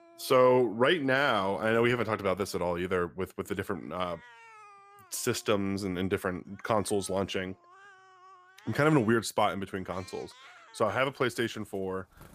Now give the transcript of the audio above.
So right now, I know we haven't talked about this at all either with, with the different uh, systems and, and different consoles launching. I'm kind of in a weird spot in between consoles. So I have a PlayStation 4.